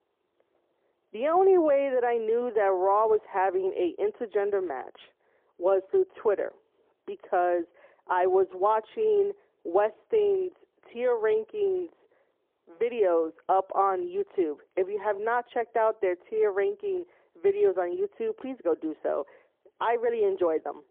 The only way that I knew that Raw was having a intergender match was through Twitter. Because I was watching Westing's tier rankings videos up on YouTube. If you have not checked out their tier ranking videos on YouTube, please go do so. I really enjoyed them.